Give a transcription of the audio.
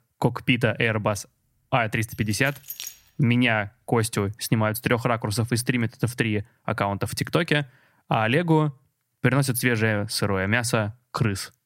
кокпита Airbus A350. Меня, Костю, снимают с трех ракурсов и стримит это в три аккаунта в ТикТоке. А Олегу приносят свежее сырое мясо крыс.